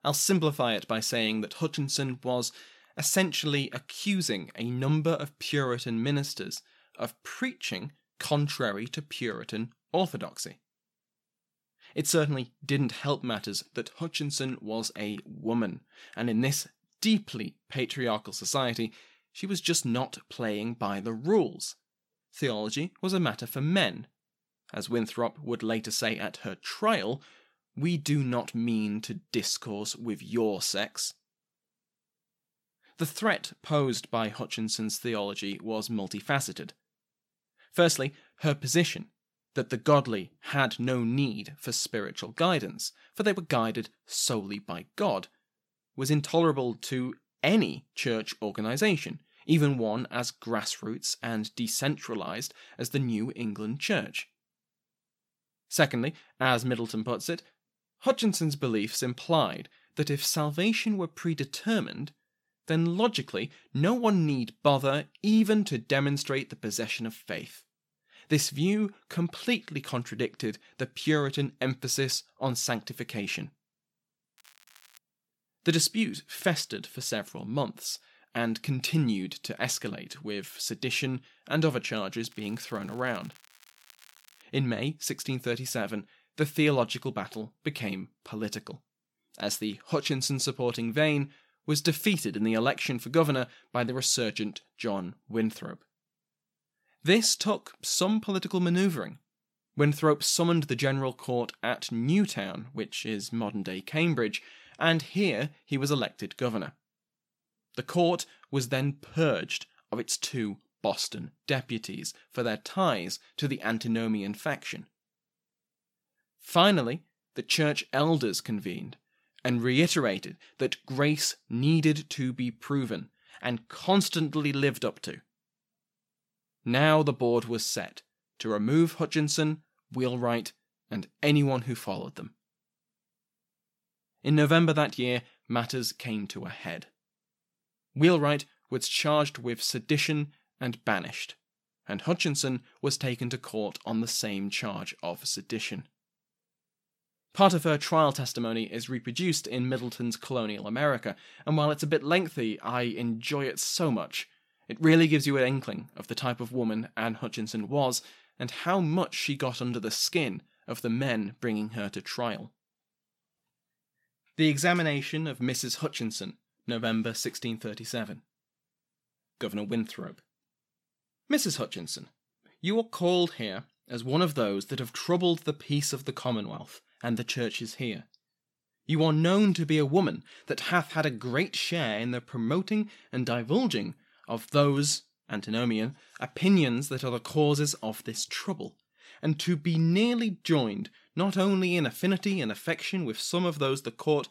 i'll simplify it by saying that hutchinson was essentially accusing a number of puritan ministers of preaching contrary to puritan orthodoxy it certainly didn't help matters that Hutchinson was a woman, and in this deeply patriarchal society, she was just not playing by the rules. Theology was a matter for men. As Winthrop would later say at her trial, we do not mean to discourse with your sex. The threat posed by Hutchinson's theology was multifaceted. Firstly, her position. That the godly had no need for spiritual guidance, for they were guided solely by God, was intolerable to any church organization, even one as grassroots and decentralized as the New England Church. Secondly, as Middleton puts it, Hutchinson's beliefs implied that if salvation were predetermined, then logically no one need bother even to demonstrate the possession of faith. This view completely contradicted the Puritan emphasis on sanctification. The dispute festered for several months and continued to escalate, with sedition and other charges being thrown around. In May 1637, the theological battle became political, as the Hutchinson supporting vein was defeated in the election for governor by the resurgent John Winthrop. This took some political manoeuvring. Winthrop summoned the general court at Newtown, which is modern day Cambridge, and here he was elected governor. The court was then purged of its two Boston deputies for their ties to the antinomian faction. Finally, the church elders convened and reiterated that grace needed to be proven and constantly lived up to. Now the board was set to remove Hutchinson, Wheelwright, and anyone who followed them. In November that year, matters came to a head. Wheelwright was charged with sedition and banished, and Hutchinson was taken to court on the same charge of sedition. Part of her trial testimony is reproduced in Middleton's Colonial America, and while it's a bit lengthy, I enjoy it so much. It really gives you an inkling of the type of woman Anne Hutchinson was, and how much she got under the skin of the men bringing her to trial. The Examination of Mrs. Hutchinson, November 1637. Governor Winthrop, Mrs. Hutchinson, you are called here as one of those that have troubled the peace of the Commonwealth and the churches here. You are known to be a woman that hath had a great share in the promoting and divulging of those antinomian opinions that are the causes of this trouble and to be nearly joined not only in affinity and affection with some of those the court